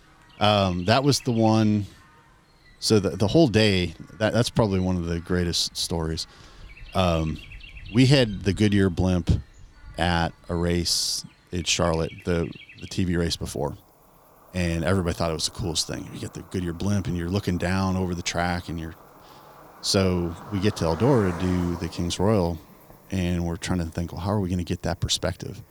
that was the one. So the the whole day that that's probably one of the greatest stories. Um, we had the Goodyear blimp at a race in Charlotte, the the TV race before, and everybody thought it was the coolest thing. You get the Goodyear blimp, and you're looking down over the track, and you're. So we get to Eldora to do the Kings Royal, and we're trying to think, well, how are we going to get that perspective?